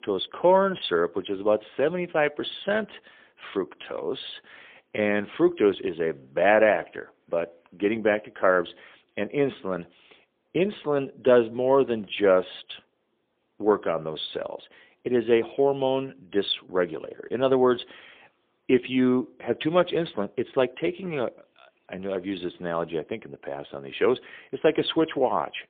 corn syrup which is about 75% fructose and fructose is a bad actor but getting back to carbs and insulin insulin does more than just work on those cells it is a hormone dysregulator in other words if you have too much insulin it's like taking a I know I've used this analogy, I think, in the past on these shows. It's like a Switch watch,